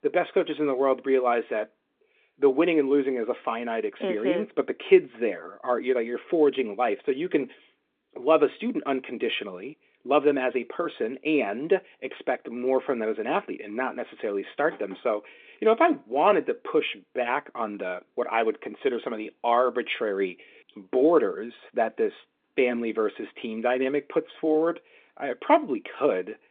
the best coaches in the world realize that the winning and losing is a finite experience mm-hmm. but the kids there are you know you're forging life so you can love a student unconditionally love them as a person and expect more from them as an athlete and not necessarily start them so you know if i wanted to push back on the what i would consider some of the arbitrary borders that this family versus team dynamic puts forward i probably could